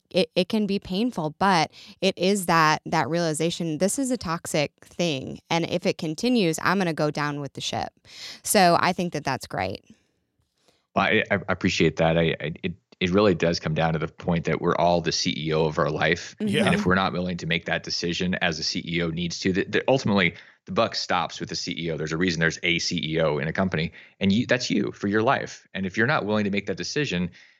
it, it can be painful but it is that that realization this is a toxic thing and if it continues i'm going to go down with the ship so i think that that's great well i, I appreciate that i, I it, it really does come down to the point that we're all the ceo of our life yeah. and if we're not willing to make that decision as a ceo needs to that ultimately the buck stops with the ceo there's a reason there's a ceo in a company and you that's you for your life and if you're not willing to make that decision